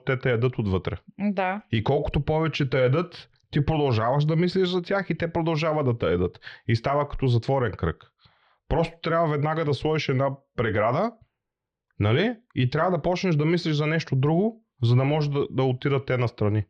те те ядат отвътре. Да. И колкото повече те ядат, ти продължаваш да мислиш за тях и те продължава да едат. И става като затворен кръг. Просто трябва веднага да сложиш една преграда. Нали? И трябва да почнеш да мислиш за нещо друго, за да може да, да отидат те на страни.